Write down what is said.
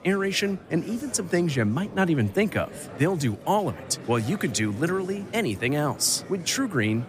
aeration, and even some things you might not even think of. They'll do all of it, while well, you can do literally anything else. With True Green,